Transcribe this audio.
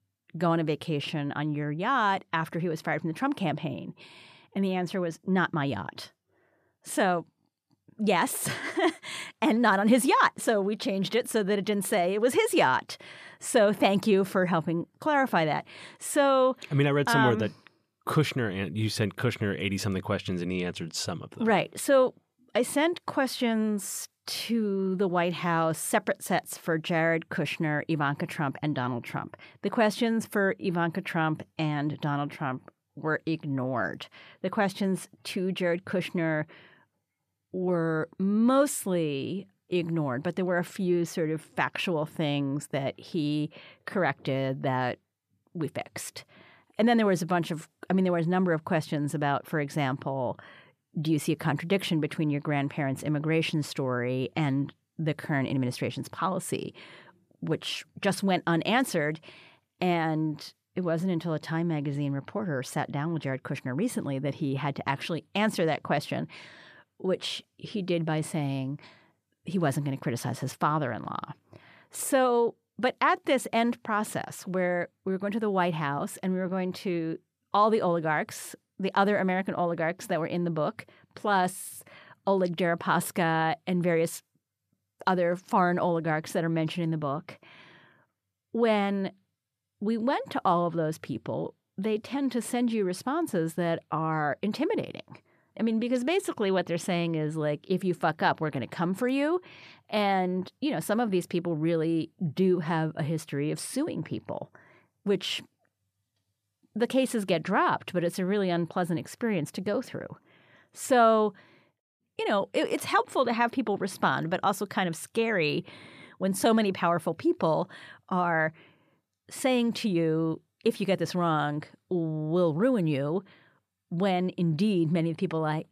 go on a vacation on your yacht after he was fired from the trump campaign and the answer was not my yacht so, yes, and not on his yacht. So we changed it so that it didn't say it was his yacht. So thank you for helping clarify that. So I mean I read somewhere um, that Kushner and you sent Kushner 80 something questions and he answered some of them. Right. So I sent questions to the White House, separate sets for Jared Kushner, Ivanka Trump and Donald Trump. The questions for Ivanka Trump and Donald Trump were ignored. The questions to Jared Kushner were mostly ignored but there were a few sort of factual things that he corrected that we fixed and then there was a bunch of i mean there was a number of questions about for example do you see a contradiction between your grandparents' immigration story and the current administration's policy which just went unanswered and it wasn't until a time magazine reporter sat down with jared kushner recently that he had to actually answer that question which he did by saying he wasn't going to criticize his father-in-law. So, but at this end process where we were going to the White House and we were going to all the oligarchs, the other American oligarchs that were in the book, plus Oleg Deripaska and various other foreign oligarchs that are mentioned in the book. When we went to all of those people, they tend to send you responses that are intimidating. I mean, because basically what they're saying is like, if you fuck up, we're going to come for you. And, you know, some of these people really do have a history of suing people, which the cases get dropped, but it's a really unpleasant experience to go through. So, you know, it, it's helpful to have people respond, but also kind of scary when so many powerful people are saying to you, if you get this wrong, we'll ruin you. When indeed many of the people I